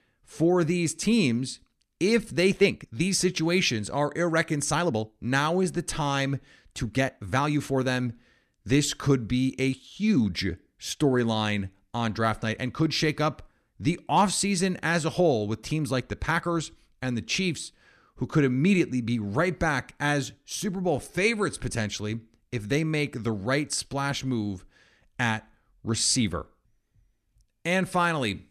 for these teams. If they think these situations are irreconcilable, now is the time to get value for them. This could be a huge storyline on draft night and could shake up the offseason as a whole with teams like the Packers and the Chiefs, who could immediately be right back as Super Bowl favorites potentially if they make the right splash move at receiver. And finally,